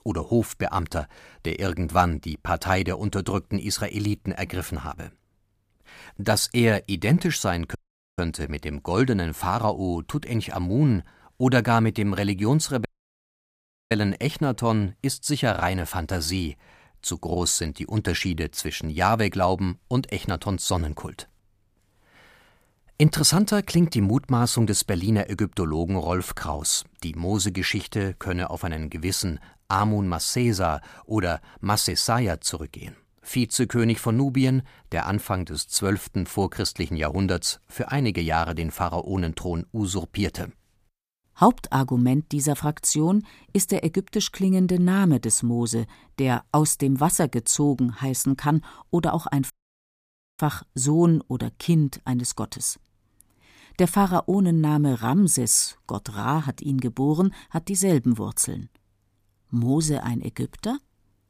oder Hofbeamter, der irgendwann die Partei der unterdrückten Israeliten ergriffen habe. Dass er identisch sein könnte mit dem goldenen Pharao Tutanchamun Amun oder gar mit dem Religionsrebellen Echnaton, ist sicher reine Phantasie, zu groß sind die Unterschiede zwischen jahwe Glauben und Echnatons Sonnenkult. Interessanter klingt die Mutmaßung des Berliner Ägyptologen Rolf Kraus. Die Mose-Geschichte könne auf einen gewissen Amun-Masesa oder Massesaja zurückgehen. Vizekönig von Nubien, der Anfang des zwölften vorchristlichen Jahrhunderts für einige Jahre den Pharaonenthron usurpierte. Hauptargument dieser Fraktion ist der ägyptisch klingende Name des Mose, der »aus dem Wasser gezogen« heißen kann oder auch einfach »Sohn oder Kind eines Gottes«. Der Pharaonenname Ramses Gott Ra hat ihn geboren, hat dieselben Wurzeln Mose ein Ägypter,